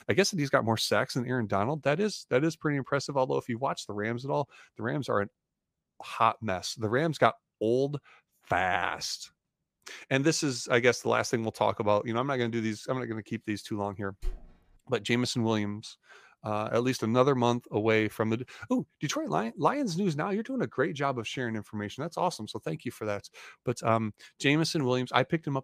I guess that he's got more sacks than Aaron Donald. That is that is pretty impressive. Although, if you watch the Rams at all, the Rams are a hot mess. The Rams got old fast. And this is, I guess, the last thing we'll talk about. You know, I'm not going to do these. I'm not going to keep these too long here. But Jamison Williams. Uh, at least another month away from the oh detroit lions, lions news now you're doing a great job of sharing information that's awesome so thank you for that but um jameson williams i picked him